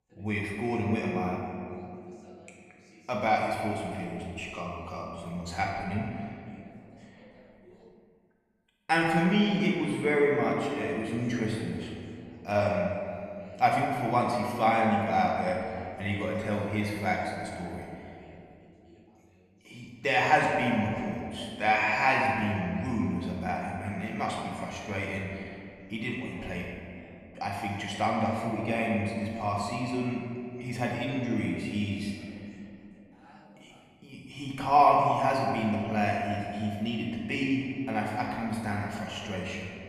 with Gordon Wittermeyer about his thoughts and feelings with the Chicago Cubs and what's happening. And for me, it was very much—it was an interesting listen. Um, I think for once he finally got out there, and he got to tell his facts of the story. He, there has been reports, there has been rumours about him, and it must be frustrating. He didn't what well, he played. I think just under forty games this past season. He's had injuries. He's. He can't. He hasn't been the player he's he's needed to be, and I, I can understand that frustration.